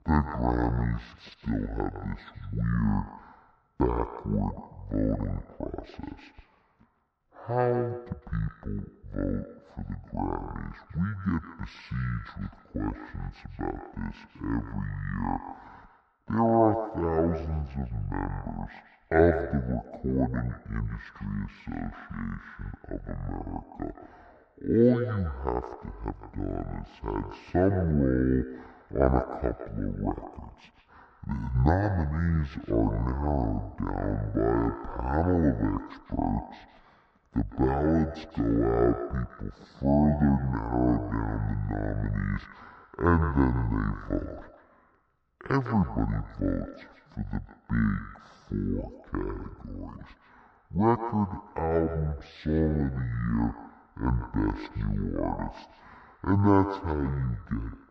The Grammys still have this weird backward voting process. How do people vote for the Grammys? We get besieged with questions about this every year. There are thousands of members of the Recording Industry Association of America. All you have to have done is had some role on a couple of records. The nominees are narrowed down by a panel of experts. The ballots go out, people further narrow down the nominees, and then they vote. Everybody votes for the big four categories. Record, album, song of the year, and best new artist. And that's how you get